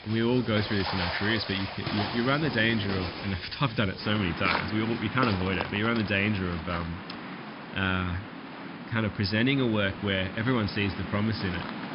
we all go through this in our careers, but you, you you run the danger of, and I've done it so many times. We all we can't avoid it, but you run the danger of um, uh, kind of presenting a work where everyone sees the promise in it,